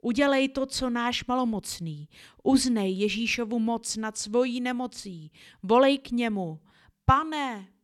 Udělej to, co náš malomocný. Uznej Ježíšovu moc nad svojí nemocí. Volej k němu. Pane,